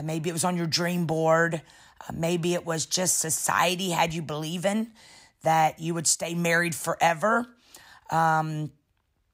maybe it was on your dream board. Uh, maybe it was just society had you believe in that you would stay married forever. Um,